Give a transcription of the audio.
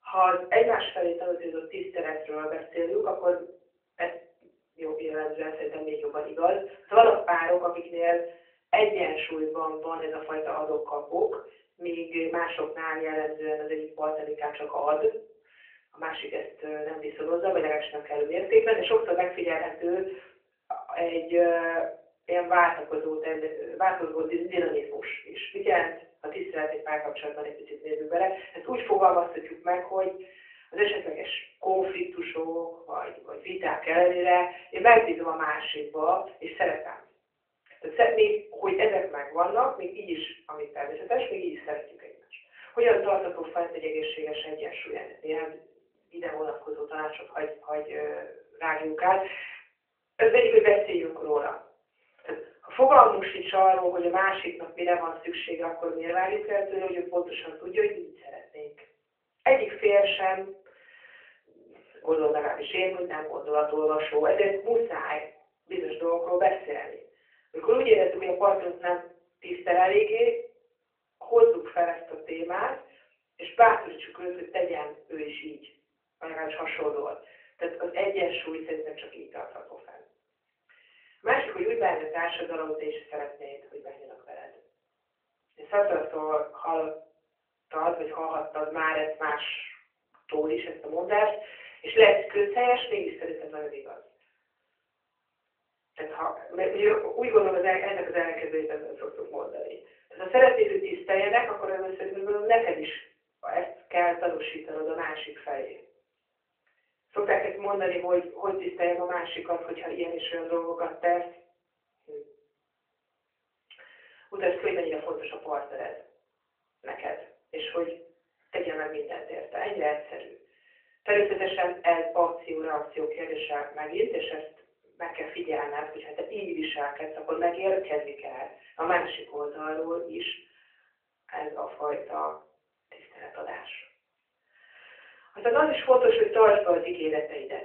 Ha az egymás felé tanulcított tiszteletről beszélünk, akkor ez jó, jellemzően szerintem még jobban igaz. Tehát vannak párok, akiknél egyensúlyban van ez a fajta adok-kapok, míg másoknál jellemzően az egyik partner inkább csak ad, a másik ezt nem viszonozza, vagy legalábbis nem kellő mértékben, de sokszor megfigyelhető egy uh, ilyen változó váltakozó, termi- váltakozó din- din- dinamizmus is. Mit jelent a tisztelet egy párkapcsolatban egy picit nézzünk bele. Ezt úgy fogalmazhatjuk meg, hogy az esetleges konfliktusok, vagy, vagy viták ellenére én megbízom a másikba, és szeretem. Tehát még, hogy ezek megvannak, még így is, amit természetes, még így is szeretjük egymást. Hogyan tartható fent egy egészséges egyensúly ennek? Néhány ide vonatkozó tanácsot hagy, hagy, rágjunk át. Ez az egyik, hogy beszéljünk róla. Tehát ha fogalmunk sincs arról, hogy a másiknak mire van szüksége, akkor miért várjuk el tőle, hogy ő pontosan tudja, hogy mi mit szeretnénk. Egyik fél sem, gondolom legalábbis én, hogy nem gondolatolvasó, ezért muszáj bizonyos dolgokról beszélni. Amikor úgy érezzük, hogy a partnerünk nem tisztel elégé, hozzuk fel ezt a témát, és bátorítsuk őt, hogy tegyen ő is így, vagy legalábbis hasonlóan. Tehát az egyensúly szerintem csak így tartható fent. A másik, hogy úgy bánja a társadal, ahogy te is szeretnéd, hogy bánjanak veled. Én szemtől szóval hallottad, vagy hallhattad már ezt mástól is, ezt a mondást, és lehet, hogy közhelyes, mégis szerintem nagyon igaz. Tehát ha, m- m- úgy gondolom, az ennek az ellenkezőjét nem szoktuk mondani. Tehát ha szeretnéd, hogy tiszteljenek, akkor először én úgy gondolom, neked is ezt kell tanúsítanod a másik felé. Szokták ezt mondani, hogy hogy tiszteljem a másikat, hogyha ilyen is olyan dolgokat tesz. Hm. Mutasd ki, hogy mennyire fontos a partnered neked, és hogy tegyél meg mindent érte. Ennyire egyszerű. Természetesen ez akció-reakció kérdése megint, és ezt meg kell figyelned, hogyha te így viselkedsz, akkor megérkezik-e a másik oldalról is ez a fajta tiszteletadás. Aztán az is fontos, hogy tartsd be az